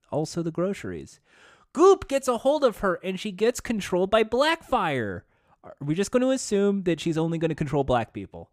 also the groceries. Goop gets a hold of her and she gets controlled by Blackfire. Are we just going to assume that she's only going to control black people?